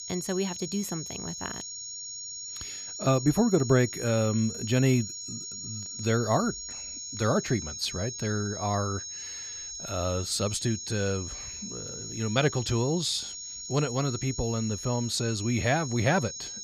And so we have to do something with that. Uh, before we go to break, um, Jenny, there are there are treatments, right? There are uh, substitute uh, you know medical tools one one of the people in the film says we have we have it